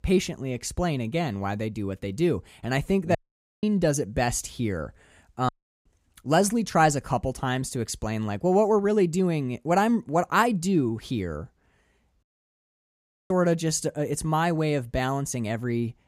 patiently explain again why they do what they do and i think that eugene does it best here um, leslie tries a couple times to explain like well what we're really doing what i'm what i do here sort of just uh, it's my way of balancing every